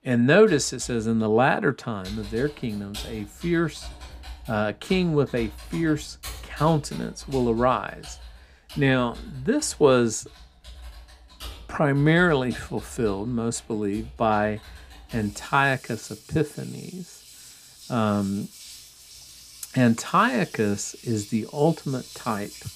and notice it says, In the latter time of their kingdoms, a fierce uh, king with a fierce countenance will arise. Now, this was primarily fulfilled, most believe, by Antiochus Epiphanes. Um, Antiochus is the ultimate type